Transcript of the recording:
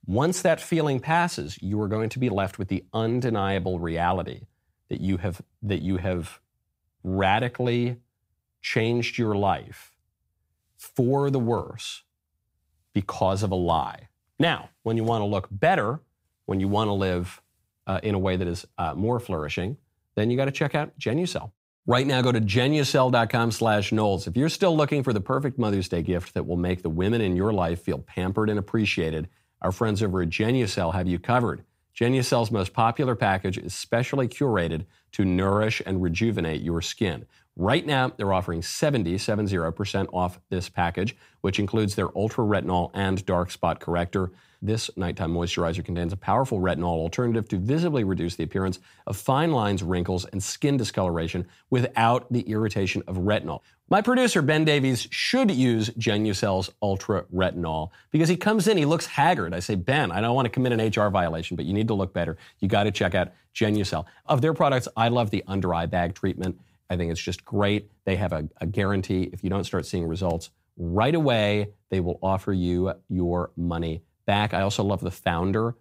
Once that feeling passes, you are going to be left with the undeniable reality that you, have, that you have radically changed your life for the worse because of a lie. Now, when you want to look better, when you want to live uh, in a way that is uh, more flourishing, then you got to check out Genucell. Right now, go to slash Knowles. If you're still looking for the perfect Mother's Day gift that will make the women in your life feel pampered and appreciated, our friends over at GeniaCell have you covered. GeniaCell's most popular package is specially curated to nourish and rejuvenate your skin. Right now, they're offering 70 percent off this package, which includes their Ultra Retinol and Dark Spot Corrector. This nighttime moisturizer contains a powerful retinol alternative to visibly reduce the appearance of fine lines, wrinkles, and skin discoloration without the irritation of retinol. My producer, Ben Davies, should use Genucel's Ultra Retinol because he comes in, he looks haggard. I say, Ben, I don't want to commit an HR violation, but you need to look better. You got to check out Genucel. Of their products, I love the under eye bag treatment. I think it's just great. They have a, a guarantee. If you don't start seeing results right away, they will offer you your money. Back. I also love the founder